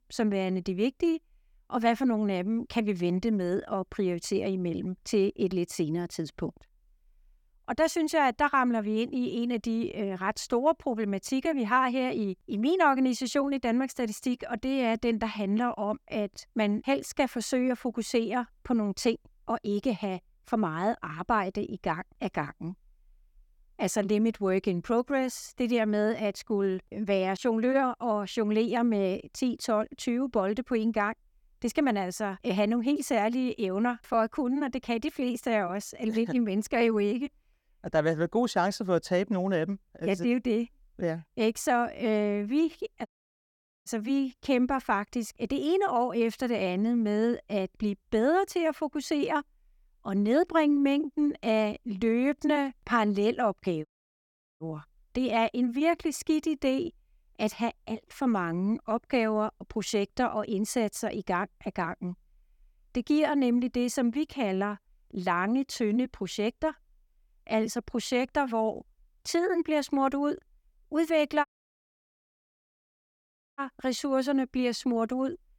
som værende de vigtige? Og hvad for nogen af dem kan vi vente med at prioritere imellem til et lidt senere tidspunkt? Og der synes jeg, at der ramler vi ind i en af de øh, ret store problematikker, vi har her i, i min organisation i Danmarks Statistik, og det er den, der handler om, at man helst skal forsøge at fokusere på nogle ting og ikke have for meget arbejde i gang af gangen. Altså limit work in progress, det der med at skulle være jonglør og jonglere med 10, 12, 20 bolde på en gang, det skal man altså øh, have nogle helt særlige evner for at kunne, og det kan de fleste af os almindelige mennesker jo ikke. Og der har været gode chancer for at tabe nogle af dem. Ja, det er jo det. Ja. Ikke så øh, vi, altså vi kæmper faktisk det ene år efter det andet med at blive bedre til at fokusere og nedbringe mængden af løbende parallelopgaver. Det er en virkelig skidt idé at have alt for mange opgaver og projekter og indsatser i gang ad gangen. Det giver nemlig det, som vi kalder lange, tynde projekter. Altså projekter, hvor Tiden bliver smurt ud, udvikler ressourcerne bliver smurt ud,